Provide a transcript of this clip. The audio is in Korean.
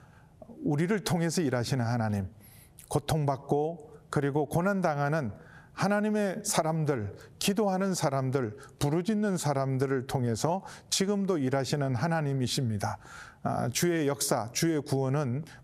우리를 통해서 일하시는 하나님, 고통받고 그리고 고난당하는 하나님의 사람들, 기도하는 사람들, 부르짖는 사람들을 통해서 지금도 일하시는 하나님이십니다. 주의 역사, 주의 구원은